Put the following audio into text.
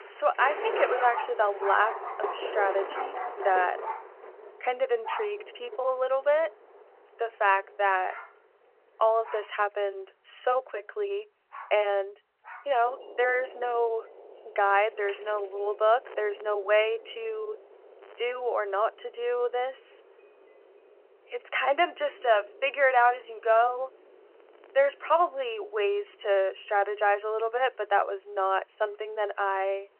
so i think it was actually the lack of strategy that kind of intrigued people a little bit the fact that all of this happened so quickly and you know there's no Guide, there's no rule book, there's no way to do or not to do this. It's kind of just a figure it out as you go. There's probably ways to strategize a little bit, but that was not something that I